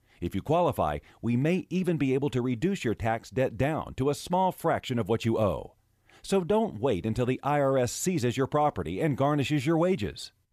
If you qualify, we may even be able to reduce your tax debt down to a small fraction of what you owe. So don't wait until the IRS seizes your property and garnishes your wages.